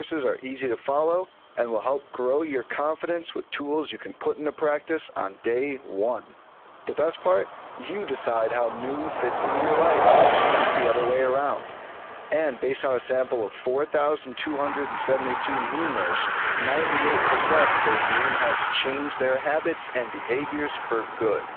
are easy to follow and will help grow your confidence with tools you can put into practice on day one. The best part you decide how Noom fits into your life, not the other way around. And based on a sample of 4,272 Noomers, 98% say Noom helps change their habits and behaviors for good.